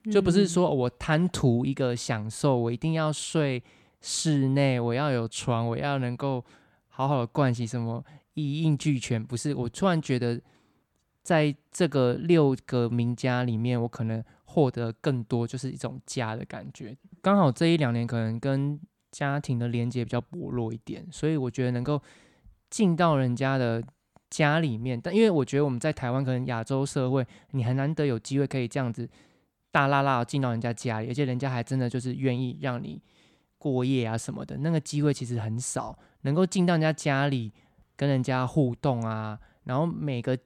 就不是说我贪图一个享受，我一定要睡室内，我要有床，我要能够好好的惯习，什么一应俱全。不是，我突然觉得。在这个六个名家里面，我可能获得更多，就是一种家的感觉。刚好这一两年，可能跟家庭的连接比较薄弱一点，所以我觉得能够进到人家的家里面，但因为我觉得我们在台湾，可能亚洲社会，你很难得有机会可以这样子大拉拉进到人家家里，而且人家还真的就是愿意让你过夜啊什么的，那个机会其实很少。能够进到人家家里跟人家互动啊，然后每个。